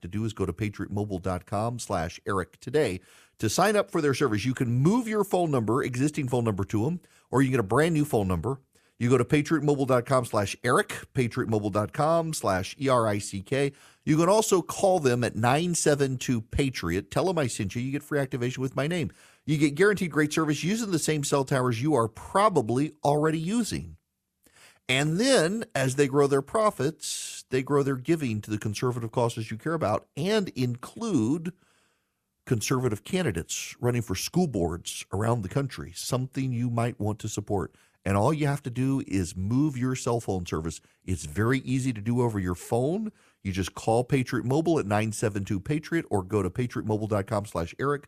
to do is go to PatriotMobile.com Eric today to sign up for their service. You can move your phone number, existing phone number to them, or you get a brand new phone number. You go to PatriotMobile.com Eric, PatriotMobile.com slash E-R-I-C-K. You can also call them at 972 Patriot. Tell them I sent you. You get free activation with my name. You get guaranteed great service using the same cell towers you are probably already using. And then, as they grow their profits, they grow their giving to the conservative causes you care about and include conservative candidates running for school boards around the country, something you might want to support. And all you have to do is move your cell phone service. It's very easy to do over your phone you just call patriot mobile at 972-patriot or go to patriotmobile.com slash eric